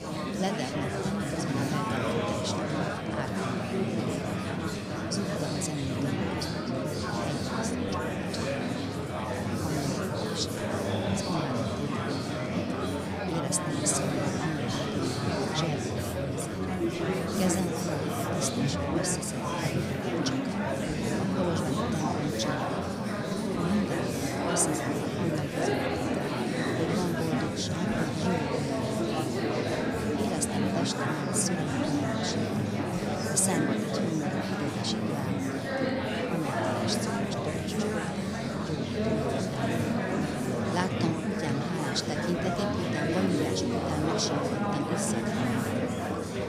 Ledermettem, miközben a lelkem futásnak ered árkombokronát. át. Zúgtam az emlékeim között. A hegyi vízcsobogást hallottam. Anya nevetését. Az imádott tenger moraját. Éreztem a számban anyai nagymamám zserbója ízét. Kezemben a hegyi tisztáson összeszedett vadvirágok csokrát. A kolozsvári templom csöngyét. Mindenhonnan összeszedtem annak bizonyítékát, hogy van boldogság, hogy jó élni, éreztem testemen szüleim ölelését, a számba tett hőmérő idegesítő állagát, anya teljes cukros tojásos koktéljának gyógyító illatát. Láttam kutyám hálás tekintetét, miután vajudás után megsimogattam izzadt hátát.